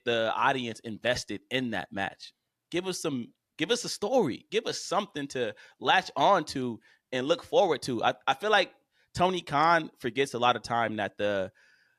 the audience invested in that match. Give us some. Give us a story. Give us something to latch on to and look forward to. I, I feel like Tony Khan forgets a lot of time that